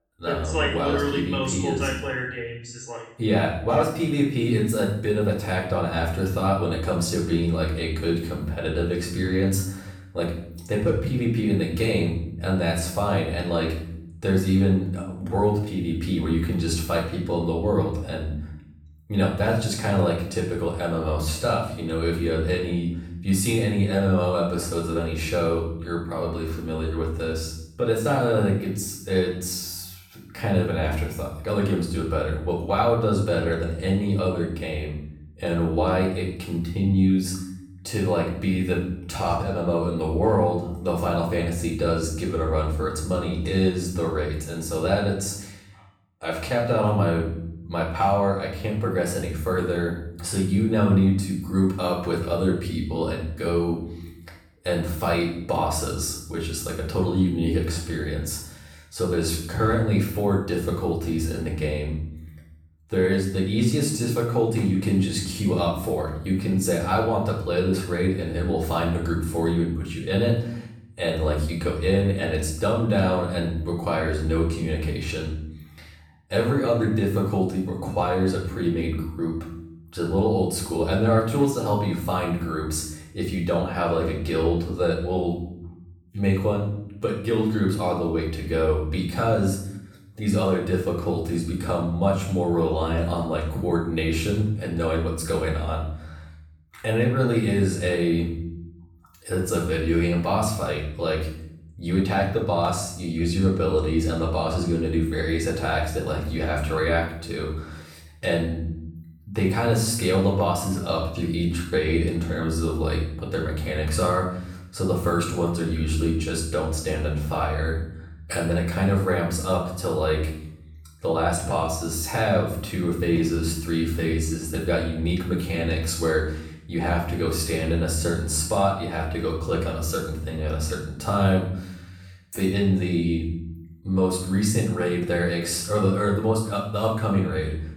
Um, it's like Wild's literally PvP most is, multiplayer games is like. Yeah. Wow. PvP, it's a bit of a tacked on afterthought when it comes to being like a good competitive experience. Like they put PvP in the game and that's fine. And like, there's even world pvp where you can just fight people in the world and you know that's just kind of like typical mmo stuff you know if you have any if you've seen any mmo episodes of any show you're probably familiar with this but it's not really like it's it's kind of an afterthought like other games do it better what wow does better than any other game and why it continues to like be the top MMO in the world, though Final Fantasy does give it a run for its money is the raids. And so that it's I've capped out on my my power. I can't progress any further. So you now need to group up with other people and go and fight bosses, which is like a totally unique experience. So there's currently four difficulties in the game. There is the easiest difficulty you can just queue up for. You can say, "I want to play this raid," and it will find a group for you and put you in it. And like you go in, and it's dumbed down and requires no communication. Every other difficulty requires a pre-made group. It's a little old school, and there are tools to help you find groups if you don't have like a guild that will make one. But guild groups are the way to go because these other difficulties become much more reliant on like coordination and knowing what's going on and it really is a it's a video game boss fight like you attack the boss you use your abilities and the boss is going to do various attacks that like you have to react to and they kind of scale the bosses up through each grade in terms of like what their mechanics are so the first ones are usually just don't stand on fire and then it kind of ramps up to like the last bosses have two phases, three phases. They've got unique mechanics where you have to go stand in a certain spot, you have to go click on a certain thing at a certain time. The in the most recent raid, they ex or the, or the most uh, the upcoming raid,